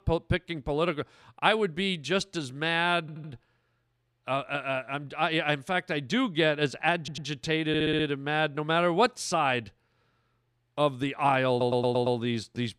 po- picking political i would be just as mad uh, uh, uh, i'm I, in fact i do get as agitated and mad no matter what side of the aisle these, these